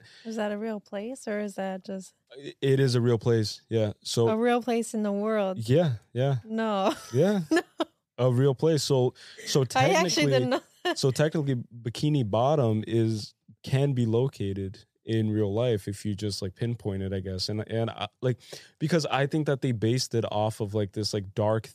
Is that a real place, or is that just? It is a real place. Yeah. So a real place in the world. Yeah. Yeah. No. Yeah. no. A real place. So, so technically, so technically, Bikini Bottom is can be located in real life if you just like pinpoint it, I guess. And and I, like because I think that they based it off of like this like dark